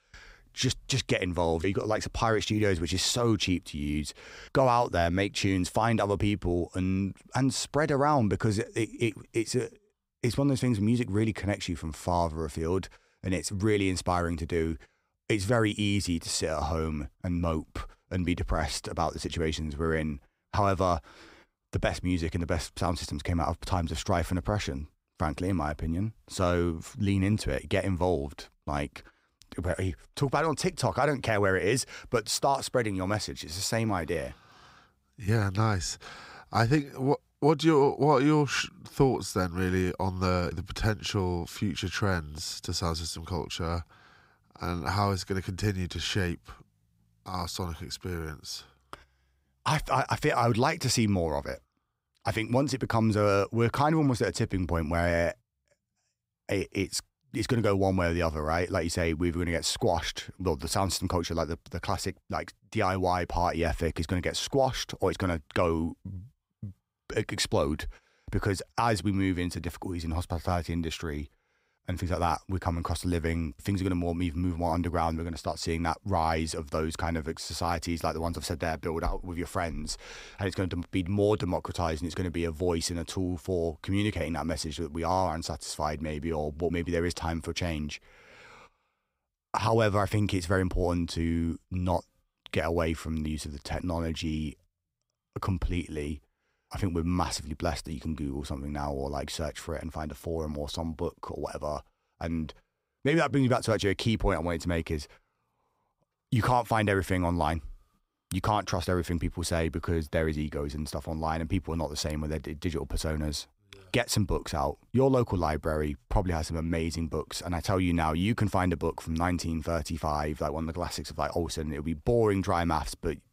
just just get involved you've got like some pirate studios, which is so cheap to use. Go out there, make tunes, find other people and and spread around because it, it it's a it's one of those things where music really connects you from farther afield and it's really inspiring to do It's very easy to sit at home and mope and be depressed about the situations we're in. However the best music and the best sound systems came out of times of strife and oppression, frankly, in my opinion, so lean into it, get involved like. Talk about it on TikTok. I don't care where it is, but start spreading your message. It's the same idea. Yeah, nice. I think what what, do you, what are your what sh- your thoughts then really on the, the potential future trends to sound system culture and how it's going to continue to shape our sonic experience. I, I I think I would like to see more of it. I think once it becomes a, we're kind of almost at a tipping point where it, it's it's going to go one way or the other right like you say we're going to get squashed Well, the sound system culture like the, the classic like diy party ethic is going to get squashed or it's going to go explode because as we move into difficulties in the hospitality industry and things like that, we come across a living, things are going to move more underground, we're going to start seeing that rise of those kind of societies, like the ones I've said there, build out with your friends, and it's going to be more democratized and it's going to be a voice and a tool for communicating that message that we are unsatisfied maybe, or maybe there is time for change. However, I think it's very important to not get away from the use of the technology completely. I think we're massively blessed that you can Google something now or like search for it and find a forum or some book or whatever. And maybe that brings me back to actually a key point I wanted to make is you can't find everything online. You can't trust everything people say because there is egos and stuff online and people are not the same with their digital personas. Yeah. Get some books out. Your local library probably has some amazing books. And I tell you now, you can find a book from 1935, like one of the classics of like Olsen. It'll be boring, dry maths, but